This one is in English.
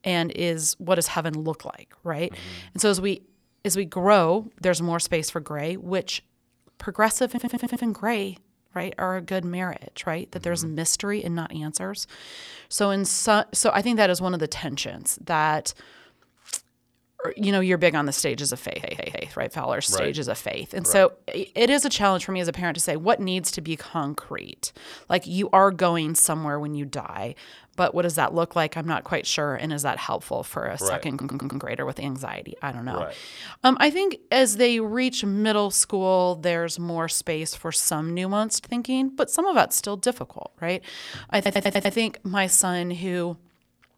and is what does heaven look like right mm-hmm. and so as we as we grow there's more space for gray which progressive and gray right are a good marriage right that mm-hmm. there's mystery and not answers so in su- so I think that is one of the tensions that. You know, you're big on the stages of faith, right, Fowler's stages right. of faith. And right. so it is a challenge for me as a parent to say, what needs to be concrete? Like you are going somewhere when you die, but what does that look like? I'm not quite sure. And is that helpful for a right. second grader with anxiety? I don't know. Right. Um, I think as they reach middle school, there's more space for some nuanced thinking, but some of that's still difficult, right? Mm-hmm. I think my son who.